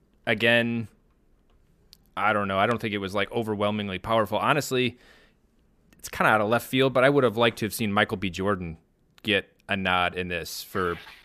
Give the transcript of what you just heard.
Again, I don't know. I don't think it was like overwhelmingly powerful. Honestly, it's kind of out of left field, but I would have liked to have seen Michael B. Jordan get a nod in this for